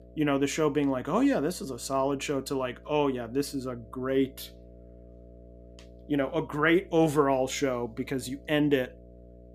you know, the show being like, oh yeah, this is a solid show, to like, oh yeah, this is a great, you know, a great overall show because you end it